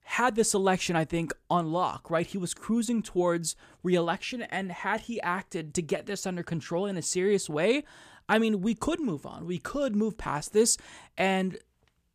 had this election, I think, on lock, right? He was cruising towards reelection. And had he acted to get this under control in a serious way, I mean, we could move on. We could move past this. And